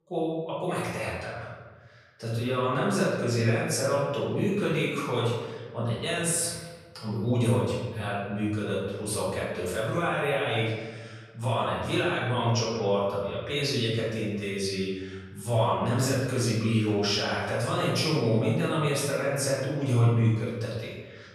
akkor megtehetem. Tehát ugye a nemzetközi rendszer attól működik, hogy van egy ENSZ, ami úgy, ahogy elműködött 22. februárjáig, van egy világbankcsoport, ami a pénzügyeket intézi, van nemzetközi bíróság, tehát van egy csomó minden, ami ezt a rendszert úgy, ahogy működteti.